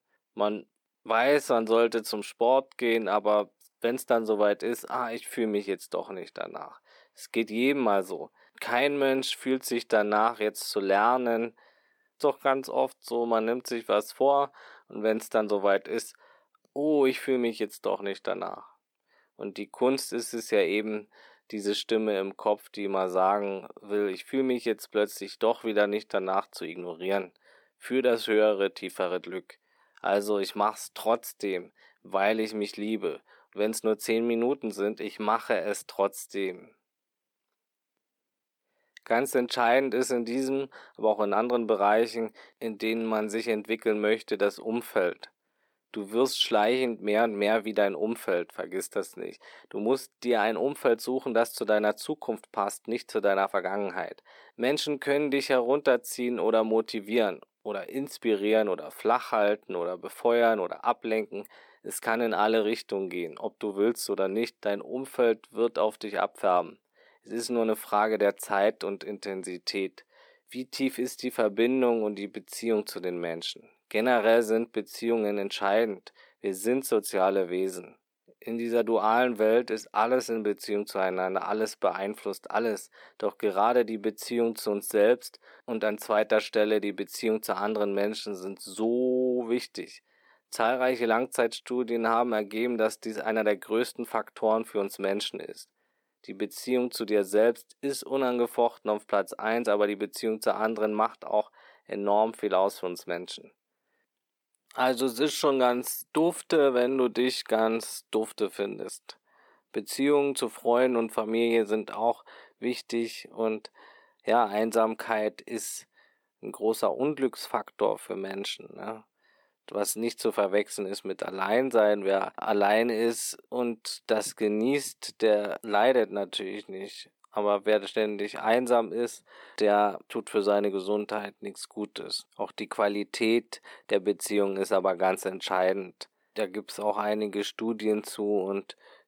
Man weiß, man sollte zum Sport gehen, aber wenn's dann soweit ist, ah, ich fühle mich jetzt doch nicht danach. Es geht jedem mal so. Kein Mensch fühlt sich danach jetzt zu lernen ist doch ganz oft so, man nimmt sich was vor und wenn's dann soweit ist, oh, ich fühle mich jetzt doch nicht danach. Und die Kunst ist es ja eben diese Stimme im Kopf, die mal sagen will, ich fühle mich jetzt plötzlich doch wieder nicht danach zu ignorieren für das höhere, tiefere Glück. Also, ich mach's trotzdem, weil ich mich liebe. Wenn es nur zehn Minuten sind, ich mache es trotzdem. Ganz entscheidend ist in diesem, aber auch in anderen Bereichen, in denen man sich entwickeln möchte, das Umfeld. Du wirst schleichend mehr und mehr wie dein Umfeld. Vergiss das nicht. Du musst dir ein Umfeld suchen, das zu deiner Zukunft passt, nicht zu deiner Vergangenheit. Menschen können dich herunterziehen oder motivieren oder inspirieren oder flach halten oder befeuern oder ablenken. Es kann in alle Richtungen gehen, ob du willst oder nicht. Dein Umfeld wird auf dich abfärben. Es ist nur eine Frage der Zeit und Intensität. Wie tief ist die Verbindung und die Beziehung zu den Menschen? Generell sind Beziehungen entscheidend. Wir sind soziale Wesen. In dieser dualen Welt ist alles in Beziehung zueinander, alles beeinflusst alles, doch gerade die Beziehung zu uns selbst und an zweiter Stelle die Beziehung zu anderen Menschen sind so wichtig. Zahlreiche Langzeitstudien haben ergeben, dass dies einer der größten Faktoren für uns Menschen ist. Die Beziehung zu dir selbst ist unangefochten auf Platz eins, aber die Beziehung zu anderen macht auch enorm viel aus für uns Menschen. Also, es ist schon ganz dufte, wenn du dich ganz dufte findest. Beziehungen zu Freunden und Familie sind auch wichtig und ja, Einsamkeit ist ein großer Unglücksfaktor für Menschen. Ne? Was nicht zu verwechseln ist mit Alleinsein. Wer allein ist und das genießt, der leidet natürlich nicht. Aber wer ständig einsam ist, der tut für seine Gesundheit nichts Gutes. Auch die Qualität der Beziehung ist aber ganz entscheidend. Da gibt es auch einige Studien zu und